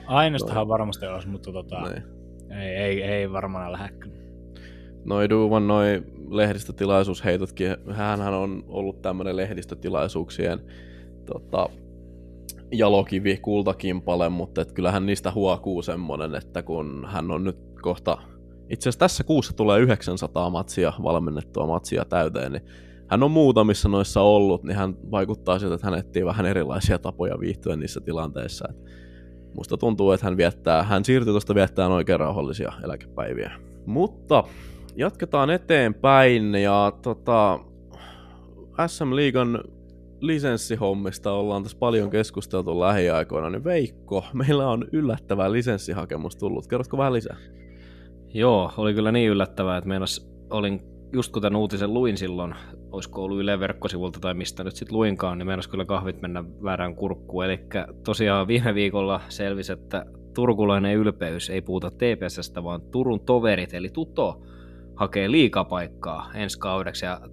A, toi... varmasti olisi, mutta tuota, ei, ei, ei, varmaan no Noi Duvan noi lehdistötilaisuusheitotkin, hänhän on ollut tämmöinen lehdistötilaisuuksien Tota, jalokivi kultakin kultakimpale, mutta et kyllähän niistä huokuu semmoinen, että kun hän on nyt kohta, itse asiassa tässä kuussa tulee 900 matsia, valmennettua matsia täyteen, niin hän on muutamissa noissa ollut, niin hän vaikuttaa siltä, että hän etsii vähän erilaisia tapoja viihtyä niissä tilanteissa. Et musta tuntuu, että hän, viettää, hän siirtyy tuosta viettään oikein rauhallisia eläkepäiviä. Mutta jatketaan eteenpäin. Ja tota, SM-liigan lisenssihommista ollaan tässä paljon keskusteltu lähiaikoina, niin Veikko, meillä on yllättävää lisenssihakemus tullut. Kerrotko vähän lisää? Joo, oli kyllä niin yllättävää, että meinas, olin, just kun tämän uutisen luin silloin, olisiko ollut yle verkkosivulta tai mistä nyt sitten luinkaan, niin meinasi kyllä kahvit mennä väärään kurkkuun. Eli tosiaan viime viikolla selvisi, että turkulainen ylpeys ei puhuta TPSstä, vaan Turun toverit, eli tuto, hakee liikapaikkaa ensi kaudeksi.